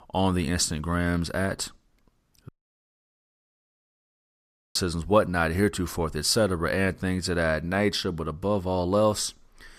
on the Instagrams at witticisms, whatnot. Heretofore, etc. And things that add nature, but above all else,